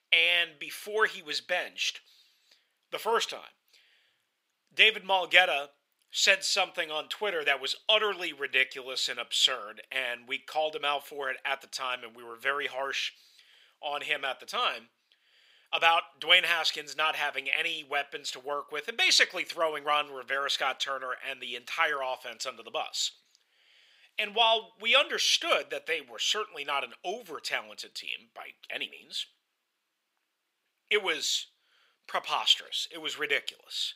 and before he was benched, the first time, David Malgeta said something on Twitter that was utterly ridiculous and absurd. And we called him out for it at the time, and we were very harsh. On him at the time, about Dwayne Haskins not having any weapons to work with and basically throwing Ron Rivera, Scott Turner, and the entire offense under the bus. And while we understood that they were certainly not an over talented team by any means, it was preposterous. It was ridiculous,